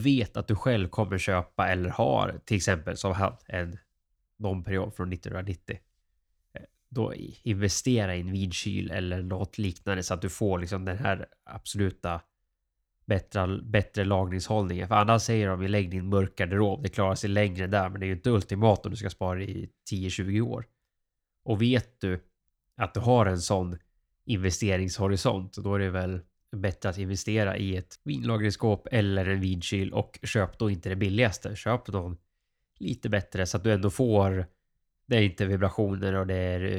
vet att du själv kommer köpa eller har till exempel som har haft en, någon period från 1990. Då investera i en vinkyl eller något liknande så att du får liksom den här absoluta bättre, bättre lagningshållning För annars säger de att vi lägger din mörkare råd det klarar sig längre där men det är ju inte ultimat om du ska spara i 10-20 år. Och vet du att du har en sån investeringshorisont då är det väl bättre att investera i ett vinlagringsskåp eller en vinkyl och köp då inte det billigaste. Köp då lite bättre så att du ändå får det är inte vibrationer och det är